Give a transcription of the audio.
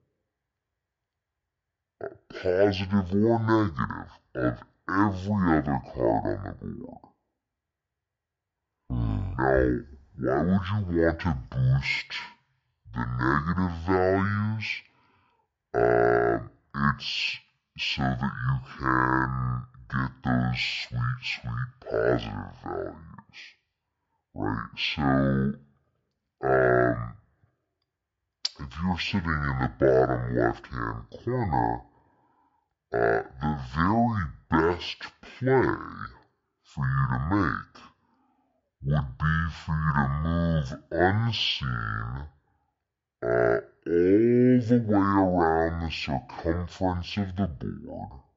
positive or negative, of every other card on the board. Mm. Now, why would you want to boost the negative values? Uh, it's so that you can get those sweet, sweet positive values, right? So, um, if you're sitting in the bottom left hand corner, uh, the very best play for you to make would be for you to move unseen uh, all the way around the circumference of the board,